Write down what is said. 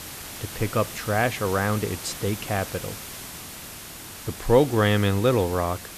to pick up trash around its state capital. The program in Little Rock,